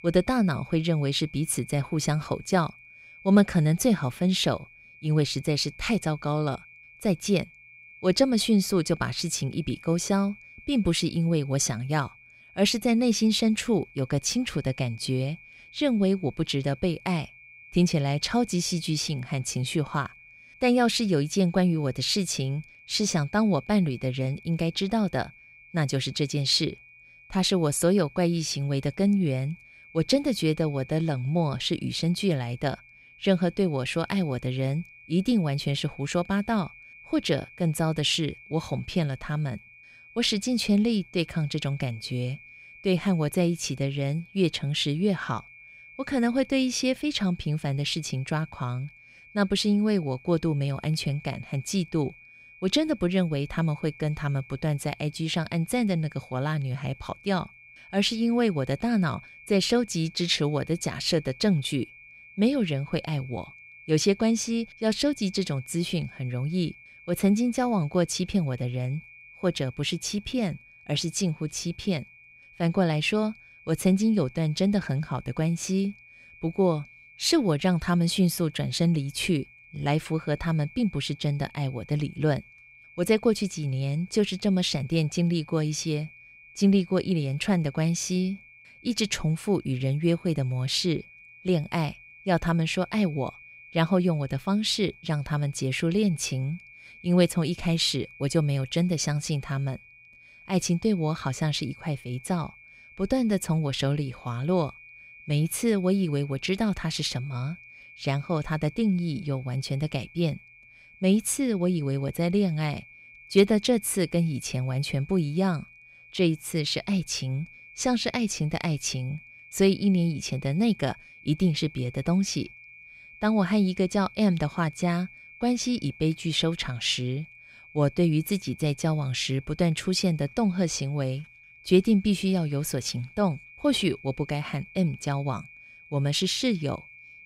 我的大脑会认为是彼此在互相吼叫。我们可能最好分手，因为实在是太糟糕了。再见！我这么迅速就把事情一笔勾销，并不是因为我想要，而是在内心深处有个清楚的感觉，认为我不值得被爱。听起来超级戏剧性和情绪化。但要是有一件关于我的事情是想当我伴侣的人应该知道的，那就是这件事，它是我所有怪异行为的根源。我真的觉得我的冷漠是与生俱来的。任何对我说爱我的人，一定完全是胡说八道，或者更糟的是，我哄骗了他们。我使尽全力对抗这种感觉，对和我在一起的人越诚实越好。我可能会对一些非常平凡的事情抓狂。那不是因为我过度没有安全感、和嫉妒，我真的不认为他们会跟他们不断在 IG 上按赞的那个火辣女孩跑掉，而是因为我的大脑在收集支持我的假设的证据。没有人会爱我，有些关系要收集这种资讯很容易。我曾经交往过欺骗我的人，或者不是欺骗，而是近乎欺骗。反过来说，我曾经有段真的很好的关系，不过。是我让他们迅速转身离去，来符合他们并不是真的爱我的理论。我在过去几年就是这么闪电经历过一些，经历过一连串的关系，一直重复与人约会的模式，恋爱要他们说爱我，然后用我的方式让他们结束恋情，因为从一开始我就没有真的相信他们。爱情对我好像是一块肥皂，不断的从我手里滑落。每一次我以为我知道它是什么，然后它的定义有完全的改变。每一次我以为我在恋爱，觉得这次跟以前完全不一样，这一次是爱情，像是爱情的爱情，所以一年以前的那个一定是别的东西。当我和一个叫 M 的画家关系以悲剧收场时，我对于自己在交往时不断出现的恫吓行为，决定必须要有所行动。或许我不该和 M 交往，我们是室友